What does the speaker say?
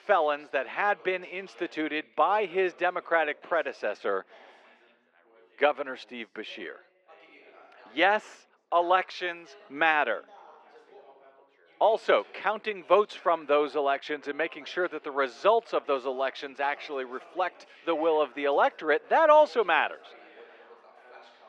felons that had been instituted by his Democratic predecessor, Governor Steve Bashir. Yes, elections matter. Also, counting votes from those elections and making sure that the results of those elections actually reflect the will of the electorate, that also matters.